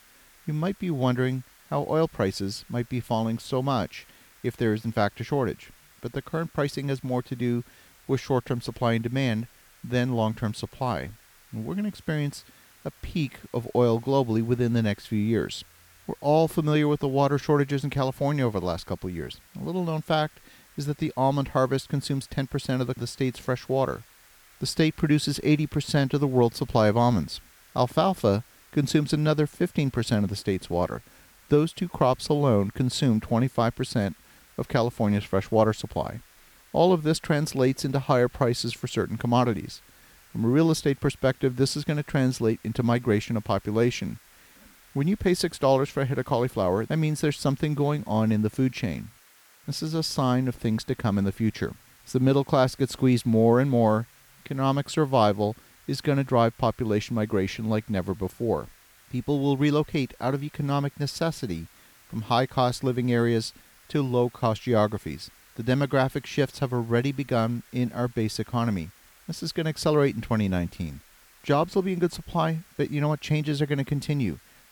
You might be wondering how oil prices might be falling so much if there is in fact a shortage but the current pricing has more to do with short-term supply and demand than long-term supply and we're going to experience a peak of oil globally within the next few years we're all familiar with the water shortages in California over the last couple of years a little known fact is that the almond harvest consumes 10% of the state's fresh water the state produces 80% of the world's supply of almonds alfalfa consumes another 15% of the state's water those two crops alone consume 25% of California's fresh water supply. All of this translates into higher prices for certain commodities. From a real estate perspective, this is going to translate into migration of population. When you pay $6 for a head of cauliflower, that means there's something going on in the food chain. This is a sign of things to come in the future. As the middle class gets squeezed more and more, economic survival is going to drive population migration like never before. People will relocate out of economic necessity from high-cost living areas to low-cost geographies. The demographic shifts have already begun in our base economy. This is going to accelerate in 2019. Jobs will be in good supply, but you know what? Changes are going to continue.